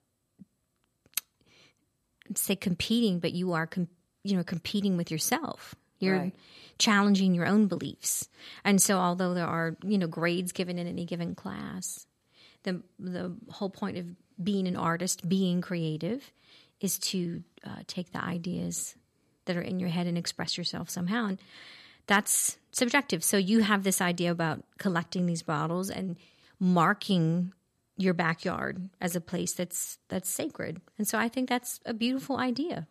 uh, say competing but you are com- you know competing with yourself you're right. challenging your own beliefs and so although there are you know grades given in any given class the, the whole point of being an artist, being creative, is to uh, take the ideas that are in your head and express yourself somehow. And that's subjective. So you have this idea about collecting these bottles and marking your backyard as a place that's, that's sacred. And so I think that's a beautiful idea.